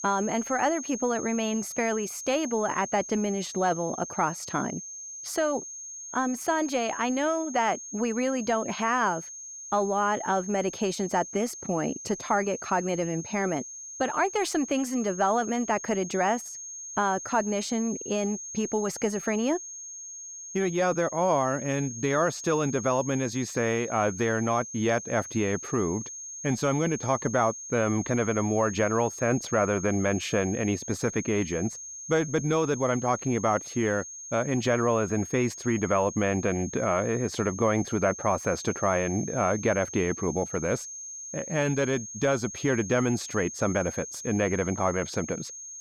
Um, and for other people, it remains fairly stable at that diminished level across time. So, um, Sanjay, I know that we really don't have a lot of medications at this point to target cognitive impairment, but aren't there some things in development that could address uh, cognition in people with schizophrenia? You know, yeah, there are. And they are still in development, as you say, uh, they're not yet FDA approved. And so I'm going to talk about them kind of in a more general sense rather than mention any specific agents. but but know that what I'm talking about here uh, in general is in phase three development and uh, is sort of going through that process to try and uh, get FDA approval for this, and that it does appear to demonstrate some benefits in negative and cognitive symptoms.